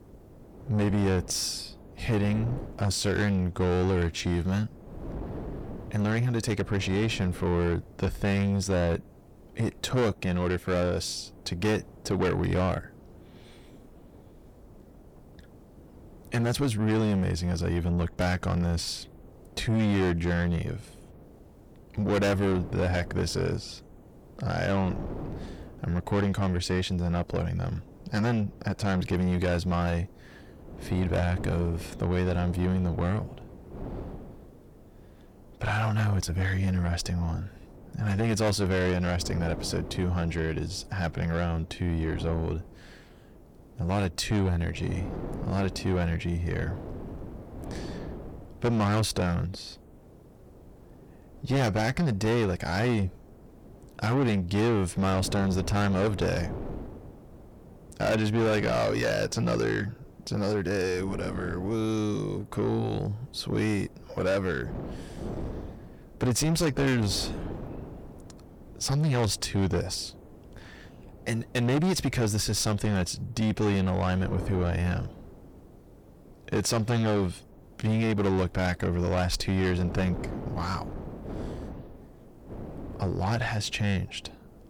Maybe it's hitting a certain goal or achievement and learning how to take appreciation for the things that it took in order for us to get to where we are. And that's what's really amazing as I even look back on this two year journey of whatever the heck this is. I don't, I'm recording conversations and uploading them. And then at times giving you guys my feedback of the way that I'm viewing the world. But I don't know, it's a very interesting one. And I think it's also very interesting that episode 200 is happening around two years old. A lot of two energy. A lot of two energy here, but milestones yeah back in the day like i I wouldn't give milestones the time of day I'd just be like, oh yeah it's another it's another day whatever woo cool sweet whatever but it seems like there's something else to this and and maybe it's because this is something that's deeply in alignment with who I am. It's something of being able to look back over the last two years and think, wow, a lot has changed.